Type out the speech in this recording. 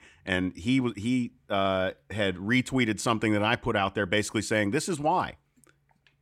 and he he uh, had retweeted something that I put out there, basically saying, "This is why,